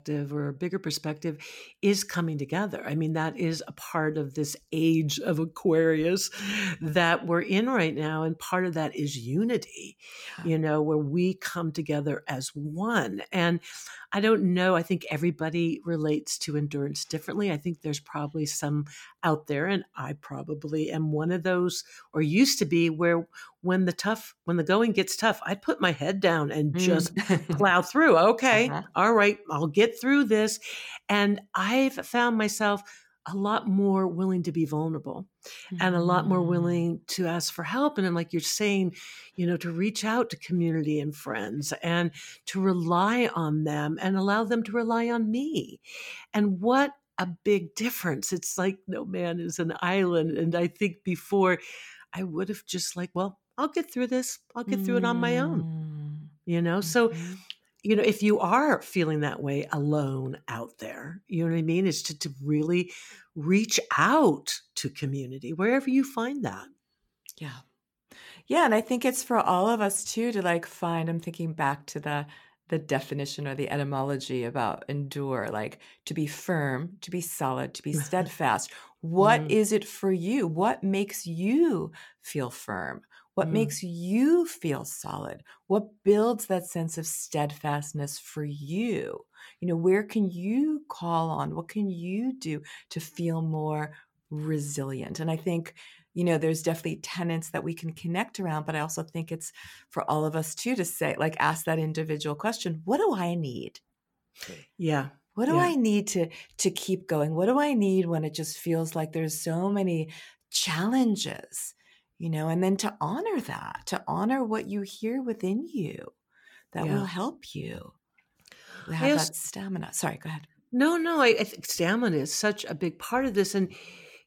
or a bigger perspective is coming together. I mean, that is a part of this age of Aquarius that we're in right now. And part of that is unity, you know, where we come together as one. And I don't know, I think everybody relates to endurance differently. I think there's probably some out there, and I probably am one of those or used to be, where when the tough, when the going gets tough, I put my head down and just plow through okay uh-huh. all right i'll get through this and i've found myself a lot more willing to be vulnerable mm-hmm. and a lot more willing to ask for help and I'm like you're saying you know to reach out to community and friends and to rely on them and allow them to rely on me and what a big difference it's like no man is an island and i think before i would have just like well i'll get through this i'll get through mm-hmm. it on my own you know mm-hmm. so you know if you are feeling that way alone out there you know what i mean is to, to really reach out to community wherever you find that yeah yeah and i think it's for all of us too to like find i'm thinking back to the the definition or the etymology about endure like to be firm to be solid to be steadfast what mm-hmm. is it for you what makes you feel firm what mm-hmm. makes you feel solid what builds that sense of steadfastness for you you know where can you call on what can you do to feel more resilient and i think you know there's definitely tenets that we can connect around but i also think it's for all of us too to say like ask that individual question what do i need yeah what do yeah. i need to to keep going what do i need when it just feels like there's so many challenges you know and then to honor that to honor what you hear within you that yeah. will help you have asked, that stamina sorry go ahead no no i, I think stamina is such a big part of this and